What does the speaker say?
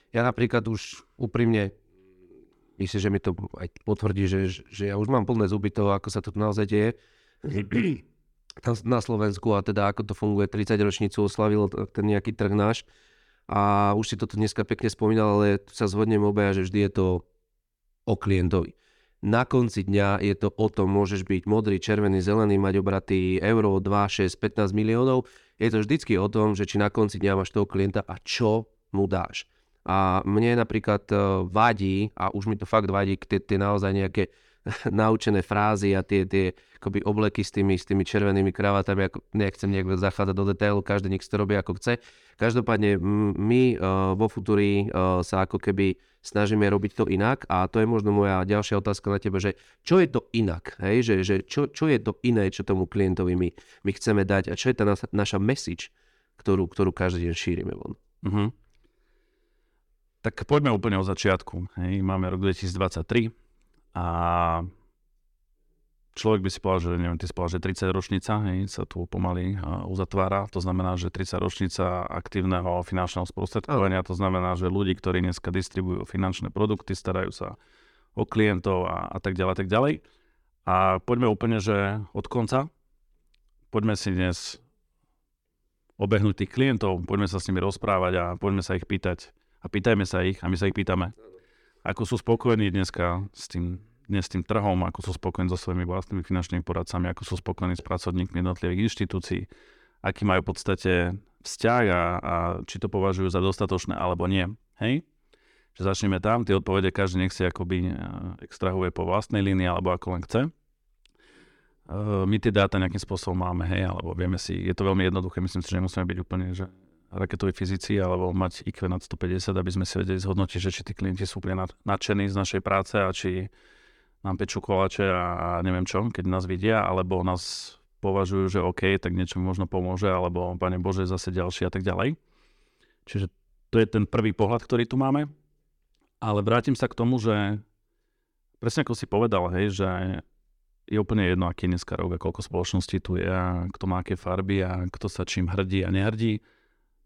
ja napríklad už úprimne myslím, že mi to aj potvrdí, že, že ja už mám plné zuby toho, ako sa to naozaj deje na Slovensku a teda ako to funguje, 30 ročnícu oslavil ten nejaký trh náš a už si toto dneska pekne spomínal, ale sa zhodnem obaja, že vždy je to o klientovi. Na konci dňa je to o tom, môžeš byť modrý, červený, zelený, mať obraty euro, 2, 6, 15 miliónov. Je to vždycky o tom, že či na konci dňa máš toho klienta a čo mu dáš. A mne napríklad vadí, a už mi to fakt vadí, tie naozaj nejaké naučené frázy a tie, ako by obleky s tými, s tými, červenými kravatami, ako nechcem nejak zachádať do detailu, každý nech to robí ako chce. Každopádne m- my uh, vo futúri uh, sa ako keby snažíme robiť to inak a to je možno moja ďalšia otázka na teba, že čo je to inak, hej? Že, že čo, čo, je to iné, čo tomu klientovi my, my chceme dať a čo je tá naša, naša message, ktorú, ktorú, každý deň šírime von. Uh-huh. Tak poďme úplne o začiatku. Hej. Máme rok 2023 a Človek by spel, že neviem ty si povedal, že 30 ročnica, ne, sa tu pomaly uh, uzatvára. To znamená, že 30 ročnica aktívneho finančného spostredovania. To znamená, že ľudí, ktorí dneska distribujú finančné produkty, starajú sa o klientov a, a tak ďalej, a tak ďalej. A poďme úplne, že od konca poďme si dnes obehnúť tých klientov, poďme sa s nimi rozprávať a poďme sa ich pýtať a pýtajme sa ich a my sa ich pýtame. Ako sú spokojení dneska s tým dnes s tým trhom, ako sú spokojní so svojimi vlastnými finančnými poradcami, ako sú spokojní s pracovníkmi jednotlivých inštitúcií, aký majú v podstate vzťah a, a či to považujú za dostatočné alebo nie. Hej? Že začneme tam, tie odpovede každý nech si akoby extrahuje po vlastnej línii alebo ako len chce. My tie dáta nejakým spôsobom máme, hej, alebo vieme si, je to veľmi jednoduché, myslím si, že nemusíme byť úplne že raketovej fyzici alebo mať IQ nad 150, aby sme si vedeli zhodnotiť, že či tí klienti sú nadšení z našej práce a či nám pečú koláče a, neviem čo, keď nás vidia, alebo nás považujú, že OK, tak niečo mi možno pomôže, alebo Pane Bože, zase ďalší a tak ďalej. Čiže to je ten prvý pohľad, ktorý tu máme. Ale vrátim sa k tomu, že presne ako si povedal, hej, že je úplne jedno, aký je dneska rok a koľko spoločností tu je, a kto má aké farby a kto sa čím hrdí a nehrdí.